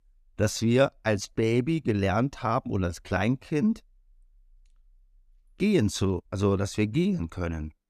dass wir als Baby gelernt haben oder als Kleinkind gehen zu, also dass wir gehen können.